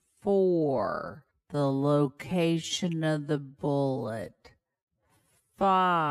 4. The location of the bullet.